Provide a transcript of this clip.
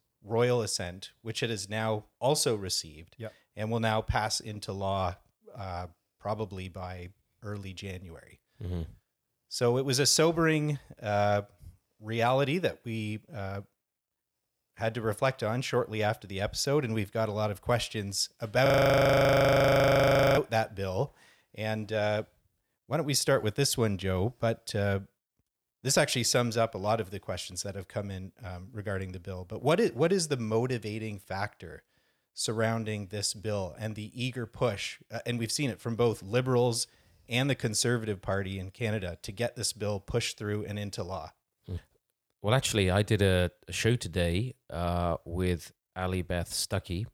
Royal Assent, which it has now also received yep. and will now pass into law uh, probably by early January. Mm-hmm. So it was a sobering uh, reality that we uh, had to reflect on shortly after the episode. And we've got a lot of questions about that bill. And uh, why don't we start with this one, Joe? But uh, this actually sums up a lot of the questions that have come in um, regarding the bill. But what is, what is the motivating factor surrounding this bill and the eager push? Uh, and we've seen it from both liberals and the Conservative Party in Canada to get this bill pushed through and into law. Well, actually, I did a, a show today uh, with Ali Beth Stuckey.